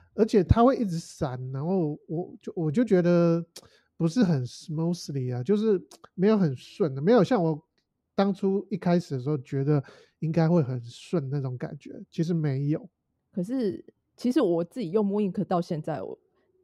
而且它会一直闪，然后我就我就觉得不是很 smoothly 啊，就是没有很顺的，没有像我当初一开始的时候觉得应该会很顺那种感觉，其实没有。可是其实我自己用墨印，可到现在我